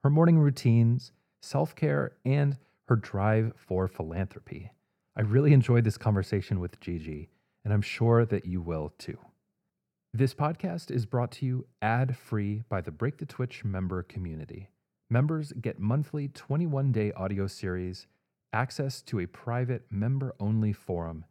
her morning routines, self care, and her drive for philanthropy. I really enjoyed this conversation with Gigi, and I'm sure that you will too. This podcast is brought to you ad free by the Break the Twitch member community. Members get monthly 21 day audio series, access to a private member only forum,